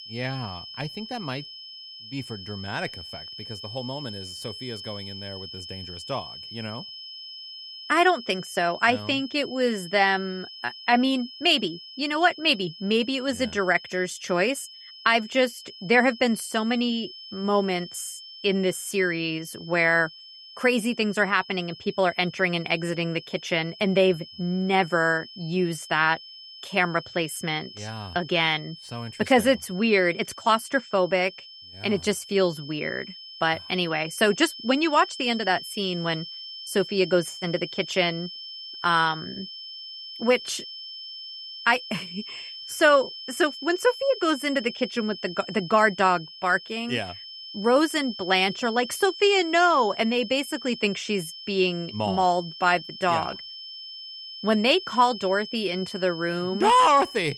yeah i think that might be for dramatic effect because the whole moment is sophia's going in there with this dangerous dog you know i don't think so no? i think it was them i mean maybe you know what maybe maybe it was yeah. a director's choice i've just there have been so many moments in this series where crazy things are happening and people are entering and exiting the kitchen and they've never used that camera placement yeah. again. So interesting. because it's weird, it's claustrophobic yeah. and it just feels weird. But yeah. anyway, so just when you watch the end of that scene, when Sophia goes into the kitchen, um, which I, so, so when Sophia goes into the kitchen with the, the guard dog barking, yeah, Rose and Blanche are like Sophia, no, and they basically think she's being Maul. mauled by the dog. Yeah. When they call Dorothy into the room, Dorothy,